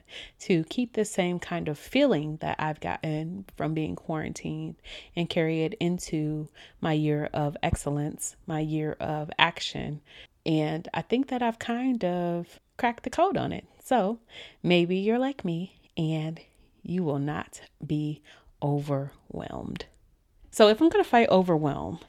to keep the same kind of feeling that I've gotten from being quarantined and carry it into my year of excellence, my year of action. And I think that I've kind of cracked the code on it. So, maybe you're like me and you will not be. Overwhelmed. So, if I'm going to fight overwhelm